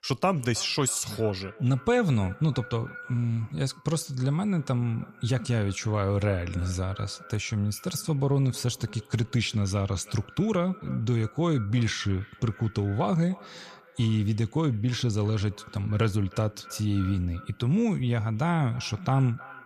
що там десь щось схоже, напевно. Ну, тобто, я просто для мене там як я відчуваю реальність зараз, те, що міністерство оборони все ж таки критична зараз структура, до якої більше прикута уваги, і від якої більше залежить там результат цієї війни. І тому я гадаю, що там.